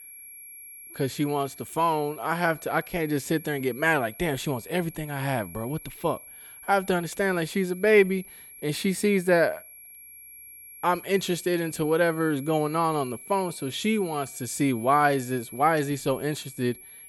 cause she wants the phone. I have to. I can't just sit there and get mad. Like, damn, she wants everything I have, bro. What the fuck? I have to understand. Like, she's a baby, and she sees that I'm interested into whatever is going on on the phone. So she wants to see why is this? Why is he so interested